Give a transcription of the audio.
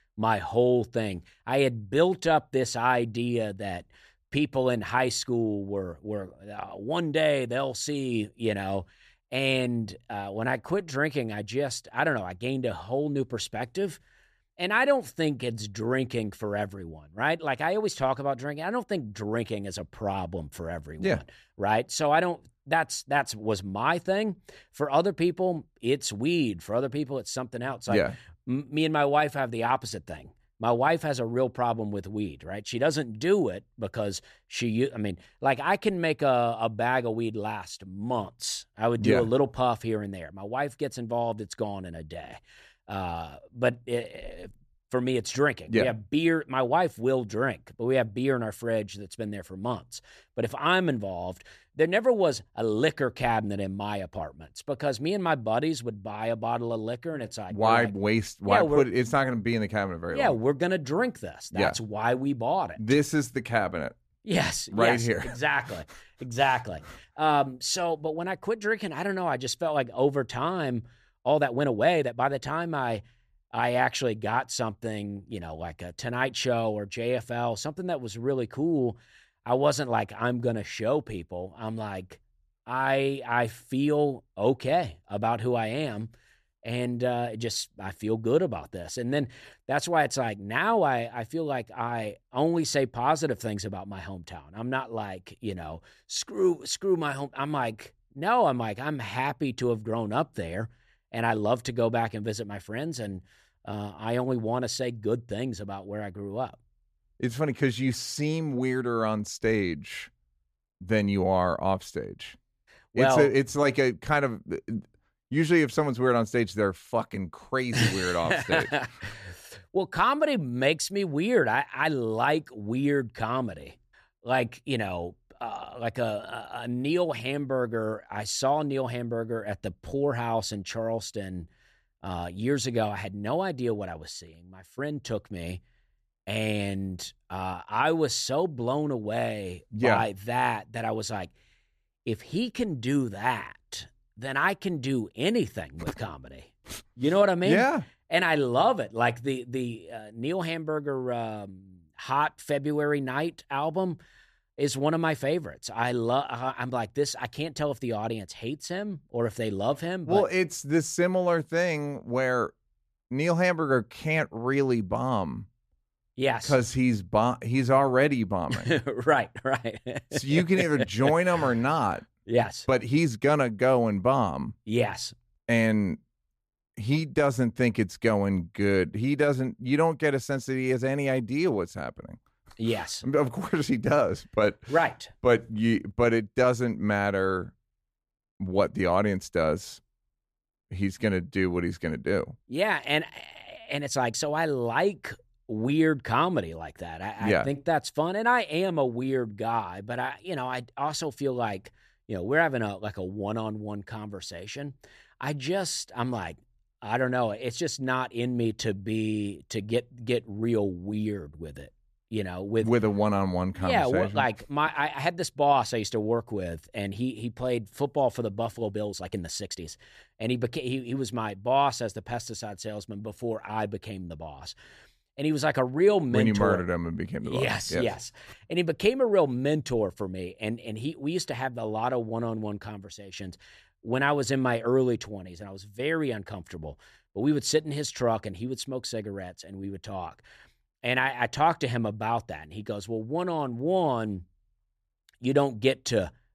my whole thing. I had built up this idea that people in high school were were uh, one day they'll see, you know. And uh, when I quit drinking, I just I don't know. I gained a whole new perspective. And I don't think it's drinking for everyone, right? Like I always talk about drinking. I don't think drinking is a problem for everyone, yeah. right? So I don't. That's that's was my thing. For other people, it's weed. For other people, it's something else. Like yeah. M- me and my wife have the opposite thing. My wife has a real problem with weed, right? She doesn't do it because she. I mean, like I can make a a bag of weed last months. I would do yeah. a little puff here and there. My wife gets involved. It's gone in a day. Uh, but it, it, for me, it's drinking. Yep. We have beer. My wife will drink, but we have beer in our fridge that's been there for months. But if I'm involved, there never was a liquor cabinet in my apartments because me and my buddies would buy a bottle of liquor and it's I'd why like, waste, yeah, why waste? Why put? It, it's not going to be in the cabinet very. Yeah, long. we're going to drink this. That's yeah. why we bought it. This is the cabinet. Yes, right yes, here. Exactly. exactly. Um. So, but when I quit drinking, I don't know. I just felt like over time. All that went away. That by the time I, I actually got something, you know, like a Tonight Show or JFL, something that was really cool, I wasn't like I'm gonna show people. I'm like I I feel okay about who I am, and uh, it just I feel good about this. And then that's why it's like now I I feel like I only say positive things about my hometown. I'm not like you know screw screw my home. I'm like. No, I'm like I'm happy to have grown up there, and I love to go back and visit my friends, and uh, I only want to say good things about where I grew up. It's funny because you seem weirder on stage than you are off stage. Well, it's, a, it's like a kind of usually if someone's weird on stage, they're fucking crazy weird off stage. well, comedy makes me weird. I, I like weird comedy like you know uh like a, a a neil hamburger i saw neil hamburger at the Poorhouse in charleston uh years ago i had no idea what i was seeing my friend took me and uh i was so blown away yeah. by that that i was like if he can do that then i can do anything with comedy you know what i mean yeah and i love it like the the uh, neil hamburger um Hot February Night album is one of my favorites. I love. I'm like this. I can't tell if the audience hates him or if they love him. But- well, it's this similar thing where Neil Hamburger can't really bomb. Yes, because he's bom- He's already bombing. right. Right. so you can either join him or not. Yes. But he's gonna go and bomb. Yes. And. He doesn't think it's going good. He doesn't, you don't get a sense that he has any idea what's happening. Yes. of course he does. But, right. But, you, but it doesn't matter what the audience does. He's going to do what he's going to do. Yeah. And, and it's like, so I like weird comedy like that. I, I yeah. think that's fun. And I am a weird guy, but I, you know, I also feel like, you know, we're having a, like a one on one conversation. I just, I'm like, I don't know. It's just not in me to be to get get real weird with it, you know. With with a one on one conversation. Yeah, like my I had this boss I used to work with, and he he played football for the Buffalo Bills like in the '60s, and he became he, he was my boss as the pesticide salesman before I became the boss, and he was like a real mentor. when you murdered him and became the boss. Yes, yes yes, and he became a real mentor for me, and and he we used to have a lot of one on one conversations when i was in my early 20s and i was very uncomfortable but we would sit in his truck and he would smoke cigarettes and we would talk and I, I talked to him about that and he goes well one-on-one you don't get to